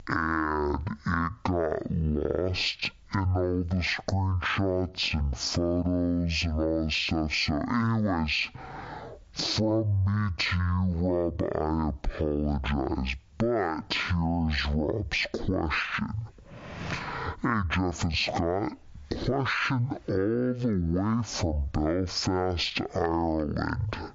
and it got lost in all the screenshots and photos and all this stuff. So anyways. From me to you Rob I apologize but here is Rob's question. Hey Jeff and Scott question all the way from Belfast Ireland.